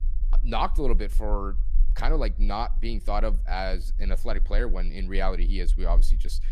knocked a little bit for kind of like not being thought of as an athletic player when in reality he is we obviously just